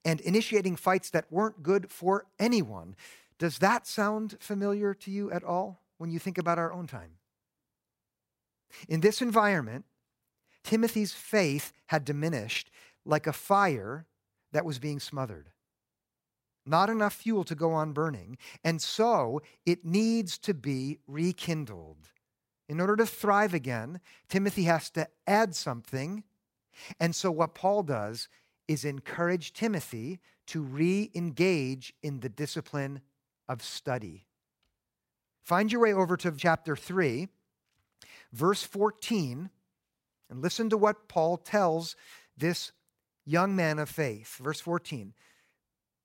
and initiating fights that weren't good for anyone. Does that sound familiar to you at all? When you think about our own time. In this environment, Timothy's faith had diminished like a fire that was being smothered. Not enough fuel to go on burning. And so it needs to be rekindled. In order to thrive again, Timothy has to add something. And so what Paul does is encourage Timothy to re engage in the discipline of study. Find your way over to chapter 3, verse 14, and listen to what Paul tells this young man of faith, verse 14.